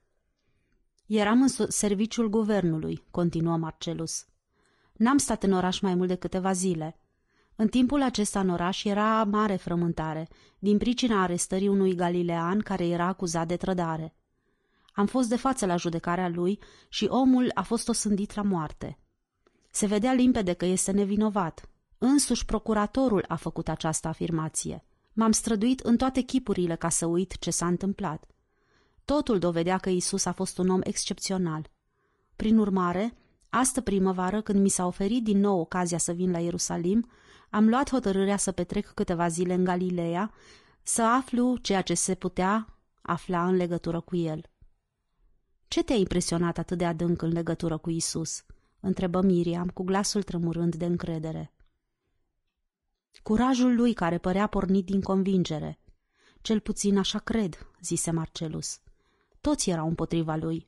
Eram în serviciul guvernului, continua Marcelus. N-am stat în oraș mai mult de câteva zile. În timpul acesta în oraș era mare frământare, din pricina arestării unui galilean care era acuzat de trădare. Am fost de față la judecarea lui, și omul a fost osândit la moarte. Se vedea limpede că este nevinovat. Însuși procuratorul a făcut această afirmație. M-am străduit în toate chipurile ca să uit ce s-a întâmplat. Totul dovedea că Isus a fost un om excepțional. Prin urmare, astă primăvară, când mi s-a oferit din nou ocazia să vin la Ierusalim, am luat hotărârea să petrec câteva zile în Galileea, să aflu ceea ce se putea afla în legătură cu el. Ce te-a impresionat atât de adânc în legătură cu Isus? întrebă Miriam cu glasul trămurând de încredere. Curajul lui care părea pornit din convingere. Cel puțin așa cred, zise Marcelus. Toți erau împotriva lui: